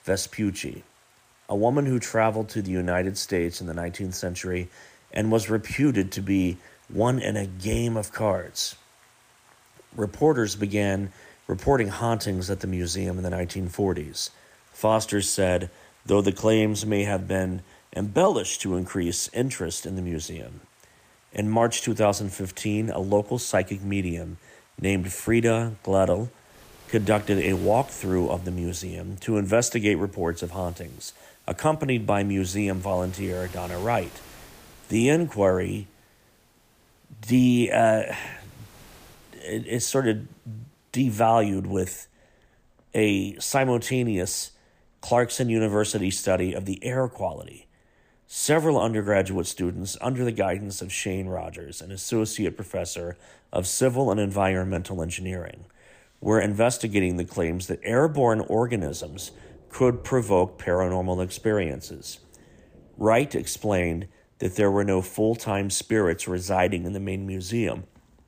Vespucci, a woman who traveled to the United States in the 19th century and was reputed to be one in a game of cards. Reporters began reporting hauntings at the museum in the 1940s. Foster said, though the claims may have been Embellished to increase interest in the museum. In March 2015, a local psychic medium named Frida Gledel conducted a walkthrough of the museum to investigate reports of hauntings, accompanied by museum volunteer Donna Wright. The inquiry is sort of devalued with a simultaneous Clarkson University study of the air quality several undergraduate students under the guidance of shane rogers an associate professor of civil and environmental engineering were investigating the claims that airborne organisms could provoke paranormal experiences wright explained that there were no full-time spirits residing in the main museum